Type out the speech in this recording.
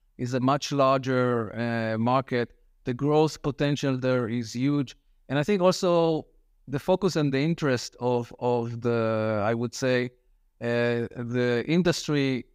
is a much larger uh, market the growth potential there is huge and i think also the focus and the interest of of the I would say uh, the industry